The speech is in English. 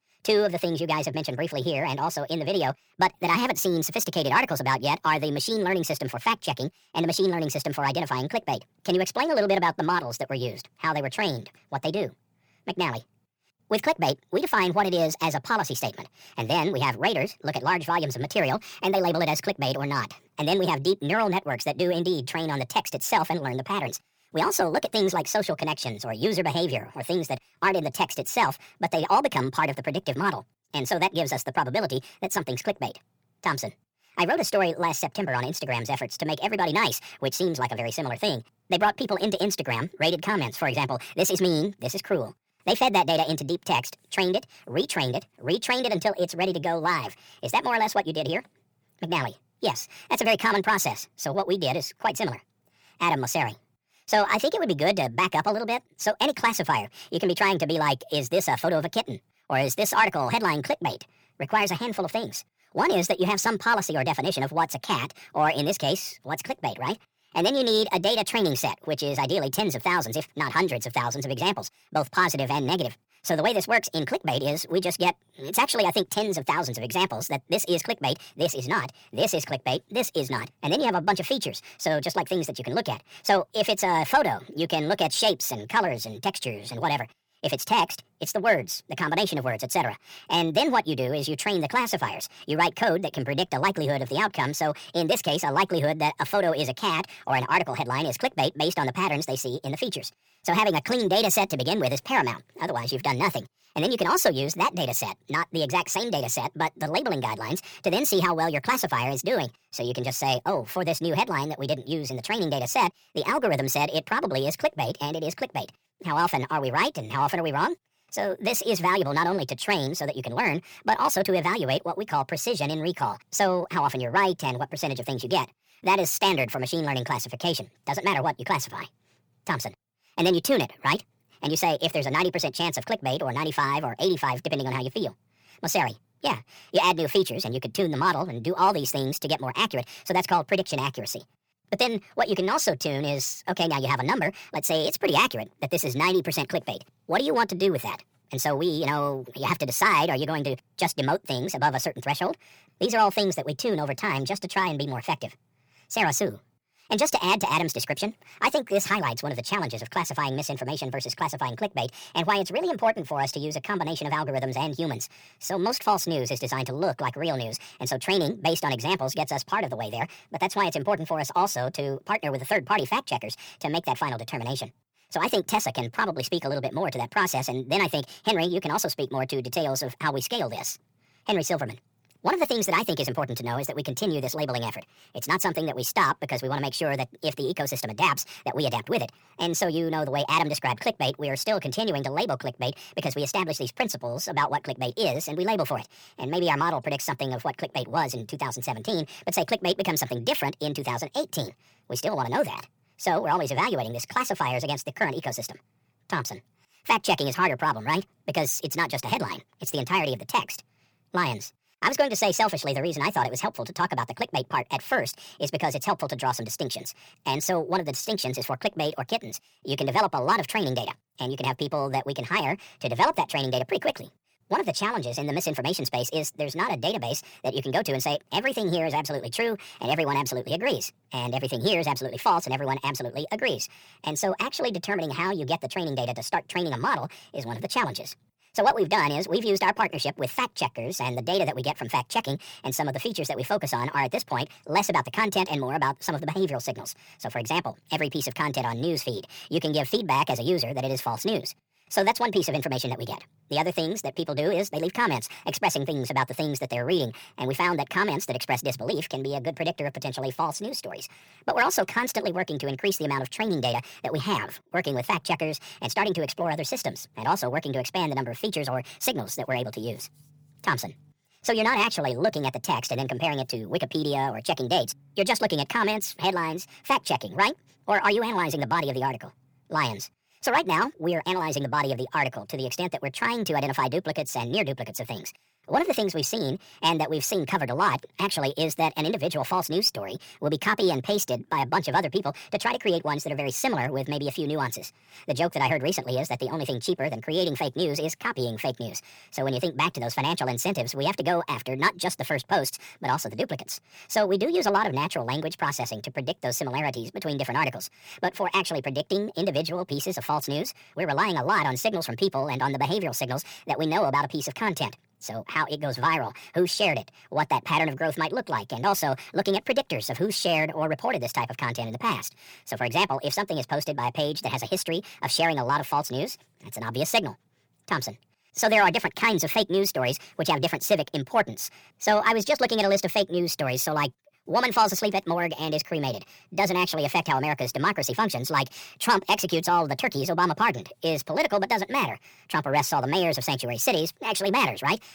Two of the things you guys have mentioned briefly here and also in the video, but that I haven't seen sophisticated articles about yet are the machine learning system for fact checking and the machine learning system for identifying clickbait. Can you explain a little bit about the models that were used, how they were trained, what they do? McNally. With clickbait, we define what it is as a policy statement. And then we have raters look at large volumes of material and they label it as clickbait or not. And then we have deep neural networks that do indeed train on the text itself and learn the patterns. We also look at things like social connections or user behavior or things that aren't in the text itself, but they all become part of the predictive model. And so that gives us the probability that something's clickbait. Thompson i wrote a story last september on instagram's efforts to make everybody nice, which seems like a very similar thing. they brought people into instagram, rated comments, for example, this is mean, this is cruel. they fed that data into deep text, trained it, retrained it, retrained it until it's ready to go live. is that more or less what you did here? mcnally. yes. that's a very common process. so what we did is quite similar. adam mosseri. So I think it would be good to back up a little bit. So any classifier you can be trying to be like, is this a photo of a kitten? Or is this article headline clickbait? Requires a handful of things. One is that you have some policy or definition of what's a cat, or in this case, what's clickbait, right? And then you need a data training set, which is ideally tens of thousands, if not hundreds of thousands of examples, both positive and negative. So, the way this works in clickbait is we just get, it's actually, I think, tens of thousands of examples that this is clickbait, this is not, this is clickbait, this is not. And then you have a bunch of features. So, just like things that you can look at. So, if it's a photo, you can look at shapes and colors and textures and whatever. If it's text, it's the words, the combination of words, etc. And then what you do is you train the classifiers. You write code that can predict a likelihood of the outcome. So in this case, a likelihood that a photo is a cat or an article headline is clickbait based on the patterns they see in the features. So having a clean data set to begin with is paramount. Otherwise, you've done nothing. And then you can also use that data set. Not the exact same data set, but the labeling guidelines to then see how well your classifier is doing. So you can just say, Oh, for this new headline that we didn't use in the training data set, the algorithm said it probably is clickbait and it is clickbait. How often are we right and how often are we wrong? So this is valuable not only to train so that you can learn, but also to evaluate what we call precision in recall. So how often you're right and what percentage of things you get—that is standard for machine learning classification. Doesn't matter what you classify, Thompson. And then you tune it right, and you say if there's a 90% chance of clickbait or 95 or 85, depending on how you feel, Moseri. Yeah, you add new features and you could tune the model and do all these things to get more accurate. So that's called prediction accuracy. But then what you can also tune is, okay, now you have a number. Let's say it's pretty accurate that this is 90% clickbait. What do you want to do with that? And so we, you know, you have to decide, are you going to just demote things above a certain threshold? These are all things that we tune over time just to try and be more effective. Sarah Sue. And just to add to Adam's description, I think this highlights one of the challenges of classifying misinformation versus classifying clickbait, and why it's really important for us to use a combination of algorithms and humans. So, most false news is designed to look like real news, and so training based on examples gets us part of the way there, but that's why it's important for us also to partner with the third party fact checkers to make that final determination. So I think Tessa can probably speak a little bit more to that process and then I think Henry you can also speak more to details of how we scale this. Henry Silverman. One of the things that I think is important to know is that we continue this labeling effort. It's not something that we stop because we want to make sure that if the ecosystem adapts that we adapt with it. And so you know the way Adam described Clickbait. We are still continuing to label Clickbait because we establish these principles about what Clickbait is and we label for it. And maybe our model predicts something of what Clickbait was in 2017, but say Clickbait becomes something different in 2018. We still want to know that. So we're always evaluating this classifiers against the current ecosystem. Thompson: Fact checking is harder problem, right? Because it's not just a headline, it's the entirety of the text. Lions. I was going to say selfishly the reason I thought it was helpful to talk about the clickbait part at first is because it's helpful to draw some distinctions. And so one of the distinctions is for clickbait or kittens. You can develop a lot of training data, and you can have people that we can hire to develop that training data pretty quickly. One of the challenges in the misinformation space is there's not a database that you can go to and say everything here is absolutely true and everyone absolutely agrees. And everything here is absolutely false and everyone absolutely agrees. And so actually determining how you get the training data to start training a model is one of the challenges so what we've done is we've used our partnership with fact checkers and the data that we get from fact checking and some of the features that we focus on are at this point less about the content and more about some of the behavioral signals so for example every piece of content on newsfeed you can give feedback as a user that it is false news so that's one piece of information that we get the other things that people do is they leave comments expressing things about the things that they're reading, and we found that comments that express disbelief can be a good predictor of potentially false news stories. But we're also constantly working to increase the amount of training data that we have, working with fact checkers and starting to explore other systems, and also working to expand the number of features or signals that we're able to use. Thompson. So you're not actually looking at the text and then comparing it to Wikipedia or checking dates. You're just looking at comments, headlines, fact checking, right? Or are you analyzing the body of the article? Lions. So right now, we're analyzing the body of the article to the extent that we're trying to identify duplicates and near duplicates of things. One of the things we've seen and that we've seen covered a lot actually is that an individual false news story will be copy and pasted by a bunch of other people to try to create ones that are very similar with maybe a few nuances. The joke that I heard recently is that the only thing cheaper than creating fake news is copying fake news. So when you think back to those financial incentives, we have to go after not just the first posts, but also the duplicates. So we do use a lot of natural language processing to predict those similarities between different articles. But for actually predicting individual pieces of false news, we're relying a lot on signals from people and on the behavioral signals that we know about a piece of content. So, how it goes viral, who shared it, what that pattern of growth might look like, and also looking at predictors of who shared or reported this type of content in the past. So, for example, if something is posted by a page that has a history of sharing a lot of false news, that's an obvious signal. Thompson. So, there are different kinds of fake news stories which have different civic importance. So, I was just looking at a list of fake news stories. So, like, Woman falls asleep at morgue and is cremated. Doesn't actually affect how America's democracy functions, like Trump executes all the turkeys Obama pardoned. Is political, but doesn't matter. Trump arrests all the mayors of sanctuary cities. Actually matters, right?